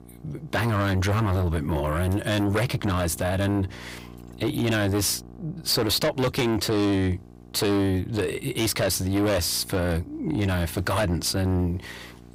bang our own drum a little bit more and, and recognize that and you know this sort of stop looking to to the east coast of the us for you know for guidance and